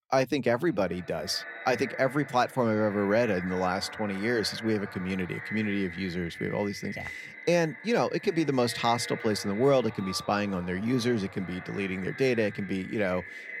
I think everybody does. I think every platform I've ever read in the last twenty years is we have a community, a community of users. We have all these things, yeah. and you know it could be the most hostile place in the world. It can be spying on their users. It can be deleting their data. It can be you know